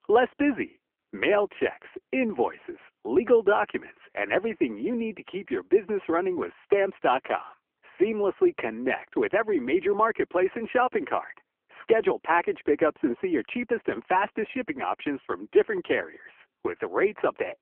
less busy. Mail checks, invoices, legal documents, and everything you need to keep your business running with Stamps.com seamlessly connect with every major marketplace and shopping cart. Schedule package pickups and see your cheapest and fastest shipping options from different carriers with rates up to